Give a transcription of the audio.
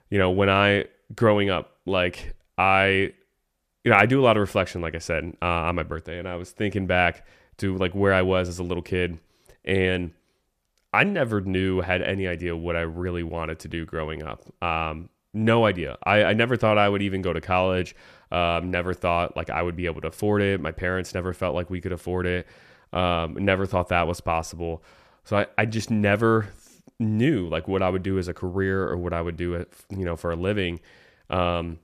you know when I growing up like I you know I do a lot of reflection like I said uh, on my birthday and I was thinking back to like where I was as a little kid and I never knew had any idea what I really wanted to do growing up um, no idea I, I never thought I would even go to college uh, never thought like I would be able to afford it my parents never felt like we could afford it um, never thought that was possible so I, I just never thought knew like what i would do as a career or what i would do if you know for a living um